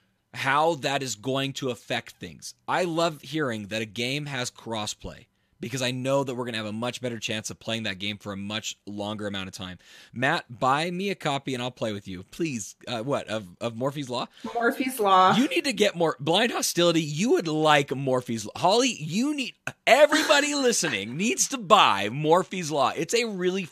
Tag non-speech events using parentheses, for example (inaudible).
How that is going to affect things? I love hearing that a game has crossplay. Because I know that we're going to have a much better chance of playing that game for a much longer amount of time. Matt, buy me a copy and I'll play with you. Please. Uh, what? Of, of Morphe's Law? Morphe's Law. You need to get more. Blind Hostility, you would like Morphe's Law. Holly, you need. Everybody (sighs) listening needs to buy Morphe's Law. It's a really